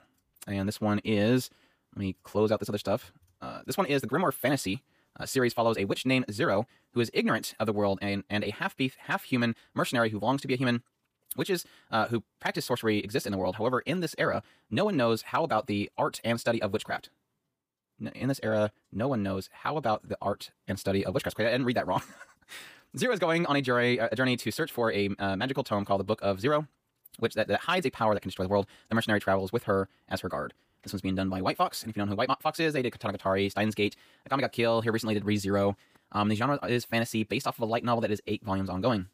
and this one is. Let me close out this other stuff. Uh, this one is the Grimoire Fantasy uh, series follows a witch named Zero who is ignorant of the world and and a half-beef, half-human mercenary who longs to be a human. Witches uh, who practice sorcery exist in the world. However, in this era, no one knows how about the art and study of witchcraft. N- in this era, no one knows how about the art... And study of witchcraft. I didn't read that wrong. Zero is going on a, jury, uh, a journey to search for a uh, magical tome called the Book of Zero, which that, that hides a power that can destroy the world. The mercenary travels with her as her guard. This one's being done by White Fox. And if you don't know who White Fox is, they did Katana Gatari, Stein's Gate, Agami Got Kill. Here recently did ReZero. Zero. Um, the genre is fantasy based off of a light novel that is eight volumes ongoing.